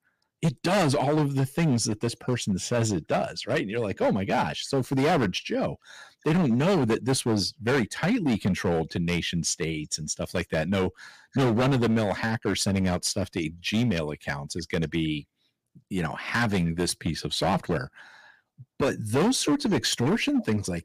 it does all of the things that this person says it does, right? And you're like, oh my gosh. So for the average Joe, they don't know that this was very tightly controlled to nation states and stuff like that. No, no run-of-the-mill hacker sending out stuff to Gmail accounts is going to be, you know, having this piece of software. But those sorts of extortion things